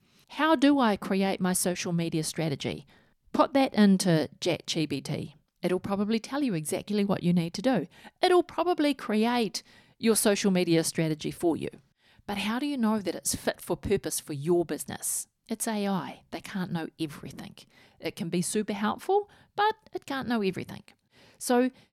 how do i create my social media strategy put that into chatgpt it'll probably tell you exactly what you need to do it'll probably create your social media strategy for you but how do you know that it's fit for purpose for your business. It's AI. They can't know everything. It can be super helpful, but it can't know everything. So,